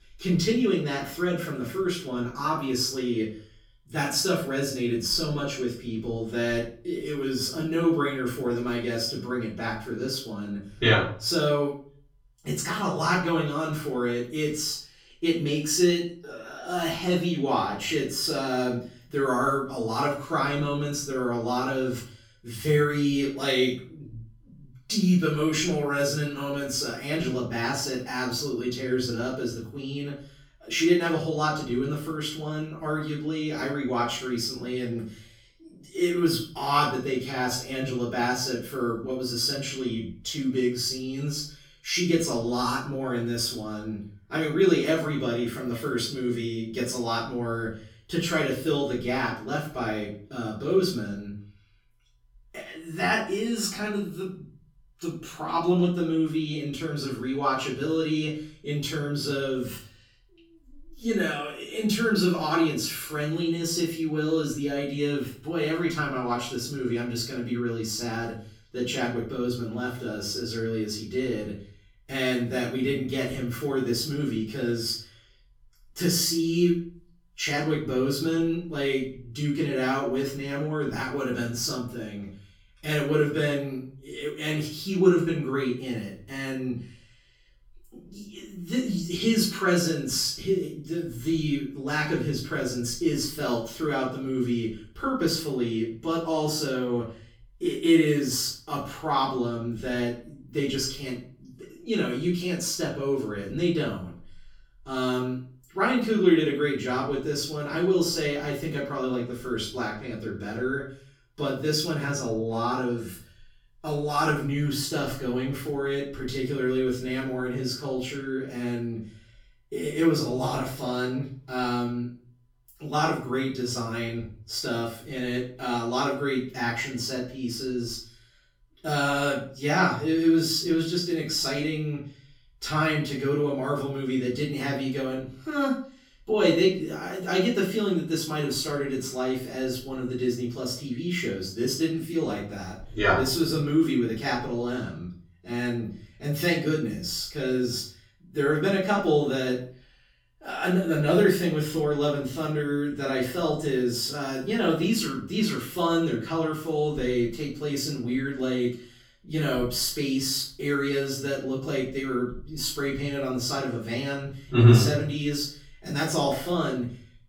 continuing that thread from the first one obviously that stuff resonated so much with people that it was a no-brainer for them i guess to bring it back for this one yeah so it's got a lot going on for it it's it makes it a heavy watch it's uh, there are a lot of cry moments there are a lot of very like Deep emotional resonant moments. Uh, Angela Bassett absolutely tears it up as the queen. She didn't have a whole lot to do in the first one, arguably. I rewatched recently and it was odd that they cast Angela Bassett for what was essentially two big scenes. She gets a lot more in this one. I mean, really, everybody from the first movie gets a lot more to try to fill the gap left by uh, Bozeman. That is kind of the. The problem with the movie in terms of rewatchability, in terms of, you know, in terms of audience friendliness, if you will, is the idea of, boy, every time I watch this movie, I'm just going to be really sad that Chadwick Boseman left us as early as he did and that we didn't get him for this movie. Because to see Chadwick Boseman, like, duking it out with Namor, that would have been something. And it would have been. And he would have been great in it. And his presence, the lack of his presence, is felt throughout the movie purposefully, but also it is a problem that they just can't, you know, you can't step over it, and they don't. Um, Ryan Kugler did a great job with this one. I will say, I think I probably like the first Black Panther better, but this one has a lot of a lot of new stuff going for it particularly with namor and his culture and it was a lot of fun um a lot of great design stuff in it uh, a lot of great action set pieces uh yeah it, it was it was just an exciting time to go to a marvel movie that didn't have you going huh Boy, they—I I get the feeling that this might have started its life as one of the Disney Plus TV shows. This didn't feel like that. Yeah. This was a movie with a capital M, and and thank goodness, because there have been a couple that. An- another thing with Thor: Love and Thunder that I felt is, uh, you know, these are these are fun. They're colorful. They take place in weird, like, you know, space areas that look like they were spray painted on the side of a van mm-hmm. in the '70s and that's all fun